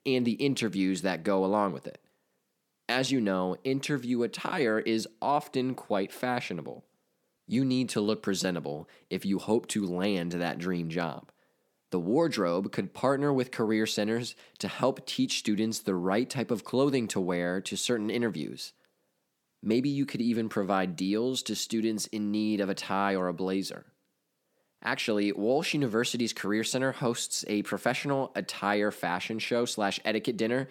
and the interviews that go along with it. As you know, interview attire is often quite fashionable. You need to look presentable if you hope to land that dream job. The wardrobe could partner with career centers to help teach students the right type of clothing to wear to certain interviews. Maybe you could even provide deals to students in need of a tie or a blazer. Actually, Walsh University's Career Center hosts a professional attire fashion show slash etiquette dinner